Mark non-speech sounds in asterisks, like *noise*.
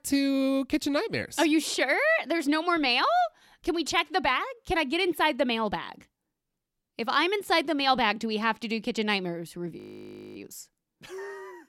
to Kitchen Nightmares. Are you sure? There's no more mail? Can we check the bag? Can I get inside the mail bag? If I'm inside the mail bag, do we have to do Kitchen Nightmares reviews? *laughs* *laughs*